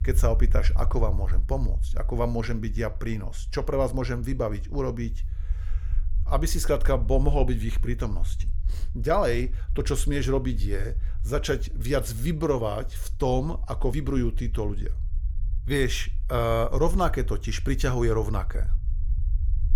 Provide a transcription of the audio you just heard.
keď sa opýtaš, ako vám môžem pomôcť, ako vám môžem byť ja prínos, čo pre vás môžem vybaviť, urobiť aby si skladka bo, mohol byť v ich prítomnosti. Ďalej, to, čo smieš robiť, je začať viac vibrovať v tom, ako vybrujú títo ľudia. Vieš, rovnaké totiž priťahuje rovnaké.